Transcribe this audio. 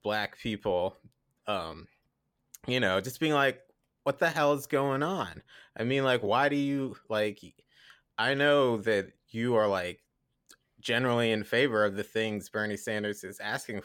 people, um, you know, just being like, what the hell is going on? I mean, like, why do you like? I know that you are like generally in favor of the things Bernie Sanders is asking